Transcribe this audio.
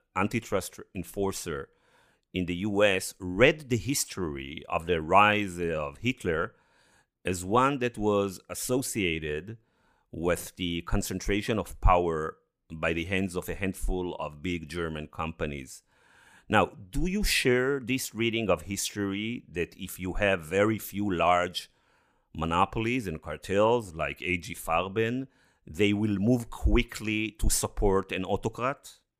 antitrust enforcer in the U.S. read the history of the rise of Hitler as one that was associated with the concentration of power by the hands of a handful of big german companies now do you share this reading of history that if you have very few large monopolies and cartels like ag farben they will move quickly to support an autocrat